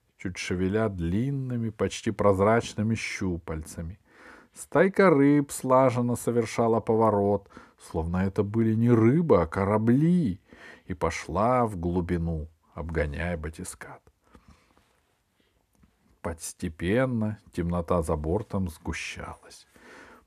чуть шевеля длинными, почти прозрачными щупальцами. Стайка рыб слаженно совершала поворот, словно это были не рыбы, а корабли, и пошла в глубину, обгоняя батискат. Постепенно темнота за бортом сгущалась.